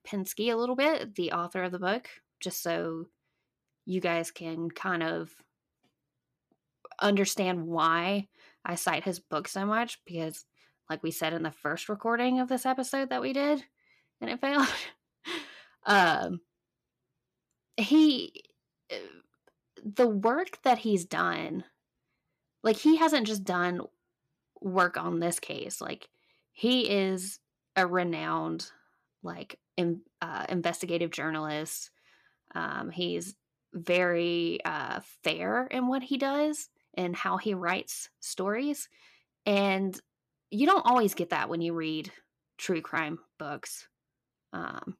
Penske, a little bit, the author of the book, just so you guys can kind of understand why I cite his book so much. Because, like we said in the first recording of this episode that we did, and it failed, um, he, the work that he's done, like, he hasn't just done work on this case, like, he is a renowned like uh, investigative journalist, um he's very uh fair in what he does and how he writes stories, and you don't always get that when you read true crime books. Um,